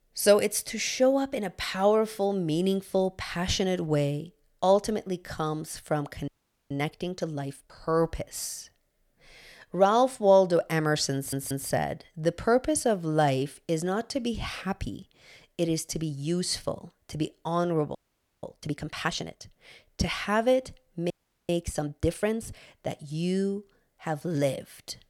So it's to show up in a powerful, meaningful, passionate way ultimately comes from connecting to life purpose. Ralph Waldo Emerson said, The purpose of life is not to be happy, it is to be useful, to be honorable, to be compassionate, to have it make some difference that you have lived.